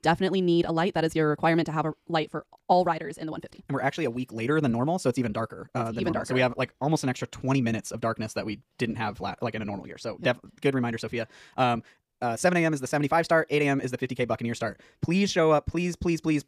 definitely need a light. That is your requirement to have a light for all riders in the 150. And we're actually a week later than normal. So, it's even darker uh, it's than even normal. Darker. So, we have like almost an extra 20 minutes of darkness that we didn't have la- like in a normal year so yep. dev good reminder sophia um, uh, 7 a.m is the 75 start 8 a.m is the 50k buccaneer start please show up please please please